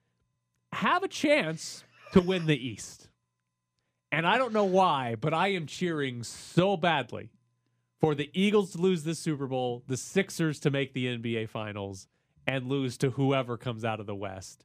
have a chance to win the East and i don't know why, but i am cheering so badly for the eagles to lose the super bowl, the sixers to make the nba finals, and lose to whoever comes out of the west,